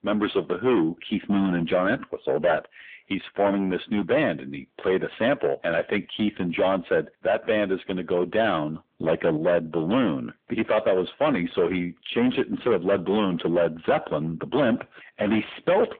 members of the who keith moon and john entwistle that he's forming this new band and he played a sample and i think keith and john said that band is going to go down like a lead balloon he thought that was funny so he changed it instead of lead balloon to led zeppelin the blimp and he spelt